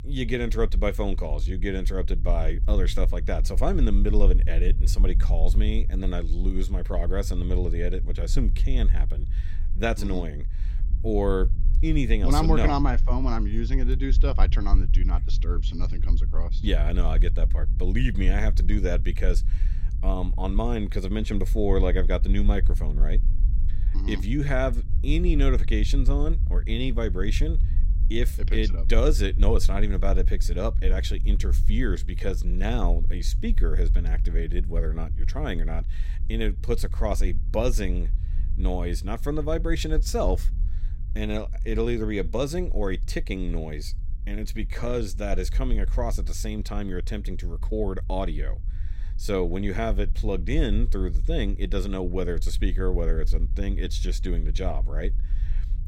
you get interrupted by phone calls, you get interrupted by other stuff like that. So, if I'm in the middle of an edit and somebody calls me and then I lose my progress in the middle of the edit, which I assume can happen, that's mm-hmm. annoying. Or anything else, when I'm so, working no, on my phone, when I'm using it to do stuff, I turn on the do not disturb so nothing comes across. Yeah, I know, I get that part. Believe me, I have to do that because, um, on mine, because I've mentioned before, like I've got the new microphone, right? Mm-hmm. If you have any notifications on or any vibration. If it, it, it does it, no, it's not even about it, it picks it up. It actually interferes because now a speaker has been activated, whether or not you're trying or not, and it puts across a buzzing noise, not from the vibration itself. And it'll, it'll either be a buzzing or a ticking noise. And it's because that is coming across at the same time you're attempting to record audio. So when you have it plugged in through the thing, it doesn't know whether it's a speaker, or whether it's a thing. It's just doing the job, right?